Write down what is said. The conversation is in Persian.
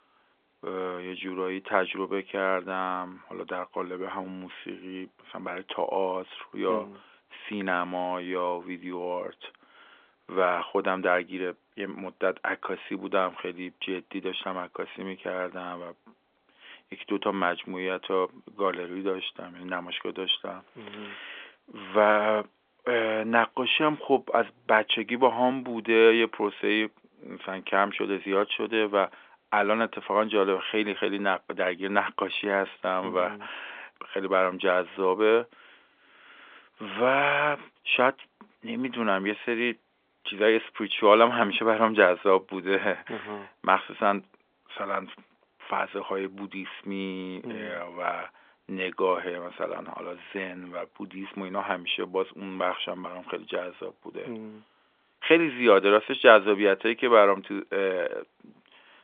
یه جورایی تجربه کردم حالا در قالب همون موسیقی مثلا برای تئاتر یا سینما یا ویدیو آرت و خودم درگیر یه مدت عکاسی بودم خیلی جدی داشتم عکاسی میکردم و یکی دو تا مجموعه تا گالری داشتم یعنی نمایشگاه داشتم و نقاشی هم خب از بچگی با هم بوده یه پروسه مثلا کم شده زیاد شده و الان اتفاقا جالبه خیلی خیلی نق... درگیر نقاشی هستم و خیلی برام جذابه و شاید نمیدونم یه سری چیزای سپریچوال هم همیشه برام جذاب بوده مخصوصا مثلا فضاهای بودیسمی و نگاه مثلا حالا زن و بودیسم و اینا همیشه باز اون بخش هم برام خیلی جذاب بوده ام. خیلی زیاده راستش جذابیت هایی که برام تو